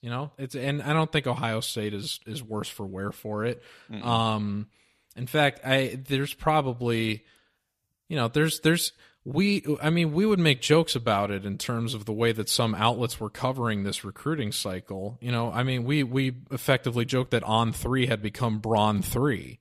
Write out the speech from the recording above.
you know it's and i don't think ohio state is is worse for wear for it mm-hmm. um in fact i there's probably you know there's there's we, I mean, we would make jokes about it in terms of the way that some outlets were covering this recruiting cycle. You know, I mean, we, we effectively joked that on three had become Braun three,